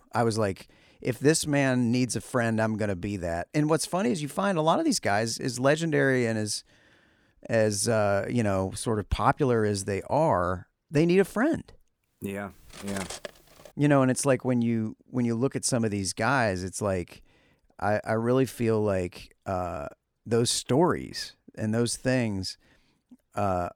i was like if this man needs a friend i'm gonna be that and what's funny is you find a lot of these guys as legendary and is as, as uh, you know sort of popular as they are they need a friend yeah yeah you know and it's like when you when you look at some of these guys it's like i, I really feel like uh, those stories and those things uh,